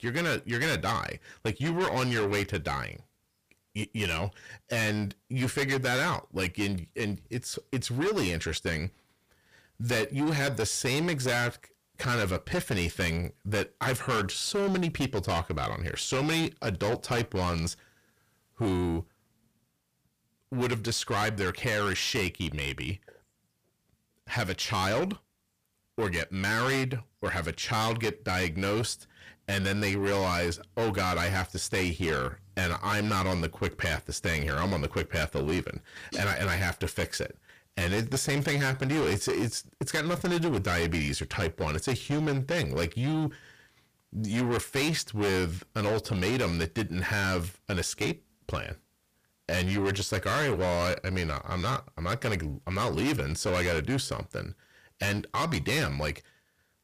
you're gonna, you're gonna die. Like you were on your way to dying. You, you know, and you figured that out. Like in, and it's it's really interesting that you had the same exact. Kind of epiphany thing that I've heard so many people talk about on here. So many adult type ones who would have described their care as shaky, maybe, have a child or get married, or have a child get diagnosed, and then they realize, oh God, I have to stay here, and I'm not on the quick path to staying here. I'm on the quick path to leaving and I and I have to fix it. And it, the same thing happened to you. It's it's it's got nothing to do with diabetes or type one, it's a human thing. Like you, you were faced with an ultimatum that didn't have an escape plan. And you were just like, All right, well, I, I mean, I, I'm not I'm not going I'm not leaving, so I gotta do something. And I'll be damned. Like